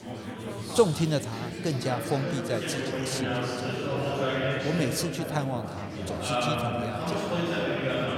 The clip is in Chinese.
，重听的他更加封闭在自己的世界中。我每次去探望他，总是鸡同鸭讲